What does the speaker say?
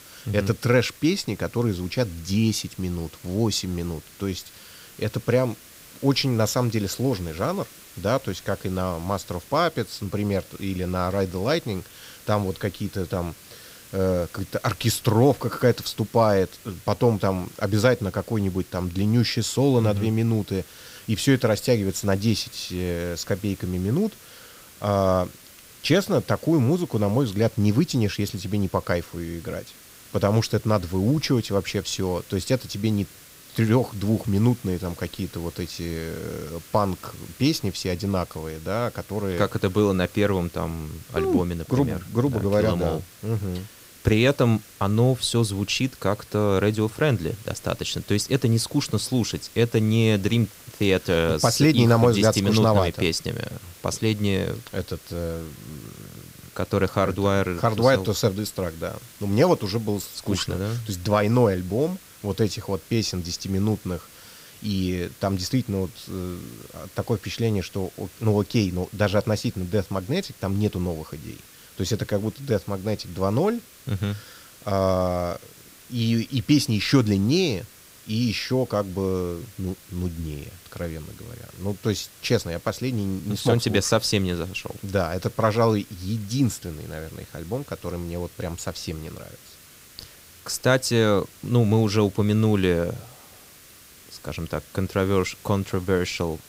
Это трэш песни, которые звучат 10 минут, 8 минут. То есть это прям очень на самом деле сложный жанр, да, то есть как и на Master of Puppets, например, или на Ride the Lightning, там вот какие-то там какая-то оркестровка какая-то вступает, потом там обязательно какой-нибудь там длиннющий соло на две mm-hmm. минуты, и все это растягивается на 10 с копейками минут, а, честно, такую музыку, на мой взгляд, не вытянешь, если тебе не по кайфу ее играть, потому что это надо выучивать вообще все, то есть это тебе не трех-двухминутные там какие-то вот эти панк-песни все одинаковые, да, которые... Как это было на первом там альбоме, ну, например. Гру- да, грубо говоря, при этом оно все звучит как-то радиофрендли достаточно. То есть это не скучно слушать, это не Dream Theater Последние, с их на мой взгляд, песнями. Последние, Этот... Э, который Hardwire... hardwire это с да. Ну, мне вот уже был... Скучно. скучно, да? То есть двойной альбом вот этих вот песен десятиминутных. И там действительно вот такое впечатление, что, ну окей, но даже относительно Death Magnetic, там нету новых идей. То есть это как будто Death Magnetic 2.0. Uh-huh. Uh, и, и песни еще длиннее, и еще, как бы ну, нуднее, откровенно говоря. Ну, то есть, честно, я последний не ну, Он тебе совсем не зашел. Да, это, пожалуй, единственный, наверное, их альбом, который мне вот прям совсем не нравится. Кстати, ну мы уже упомянули, скажем так, controversial, controversial